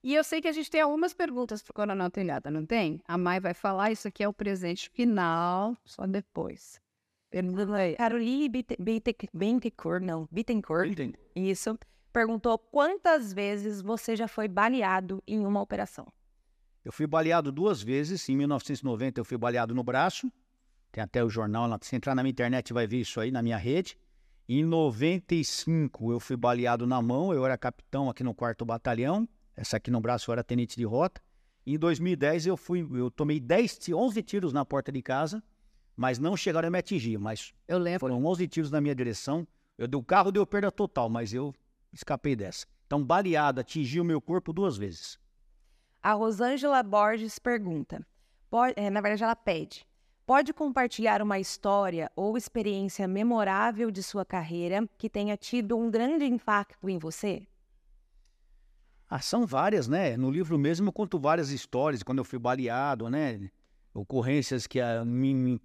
E eu sei que a gente tem algumas perguntas para o Coronel Telhada, não tem? A Mai vai falar: isso aqui é o presente final, só depois. Caroline Bittencourt, perguntou quantas vezes você já foi baleado em uma operação. Eu fui baleado duas vezes. Em 1990, eu fui baleado no braço. Tem até o jornal lá entrar na minha internet vai ver isso aí na minha rede em 95 eu fui baleado na mão eu era capitão aqui no quarto batalhão essa aqui no braço eu era tenente de rota em 2010 eu fui eu tomei 10 11 tiros na porta de casa mas não chegaram a me atingir mas eu lembro foram 11 tiros na minha direção eu dei o carro deu perda Total mas eu escapei dessa então baleado, atingiu o meu corpo duas vezes a Rosângela Borges pergunta na verdade ela pede Pode compartilhar uma história ou experiência memorável de sua carreira que tenha tido um grande impacto em você? Ah, são várias, né? No livro mesmo eu conto várias histórias. Quando eu fui baleado, né? Ocorrências que ah, me